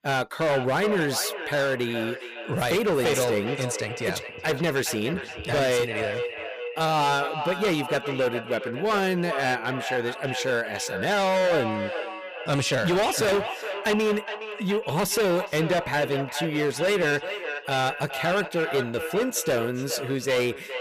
uh Carl Reiner's parody right. Fatal, Fatal Instinct. Instinct, yeah. Which I've never seen. I've seen it either. Uh but yeah, you've got the loaded weapon one, uh, I'm sure there's I'm sure SNL and I'm sure. You also yeah. I mean, you also end up having two years later. Uh, a character in the Flintstones who's a